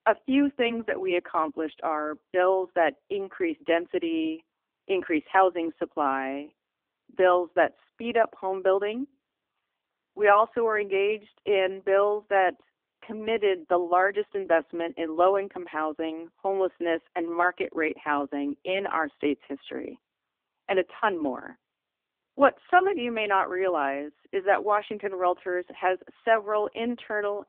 a few things that we accomplished are bills that increase density, increase housing supply, bills that speed up home building. We also are engaged in bills that committed the largest investment in low income housing, homelessness, and market rate housing in our state's history, and a ton more. What some of you may not realize is that Washington Realtors has several internal